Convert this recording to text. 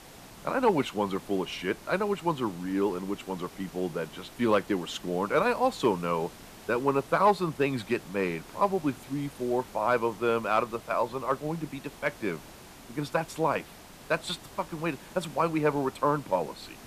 and i know which ones are full of shit i know which ones are real and which ones are people that just feel like they were scorned and i also know that when a thousand things get made, probably three, four, five of them out of the thousand are going to be defective because that's life. That's just the fucking way. To, that's why we have a return policy.